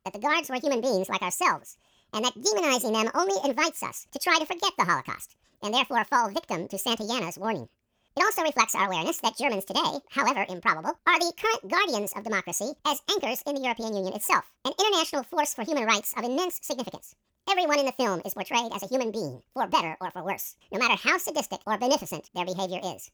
that the guards were human beings like ourselves, and that demonizing them only invites us to try to forget the Holocaust, and therefore fall victim to Santayana's warning it also reflects our awareness that germans today, however improbable, are the current guardians of democracy as anchors in the european union itself, an international force for human rights of immense significance. everyone in the film is portrayed as a human being, for better or for worse, no matter how sadistic or beneficent their behavior is.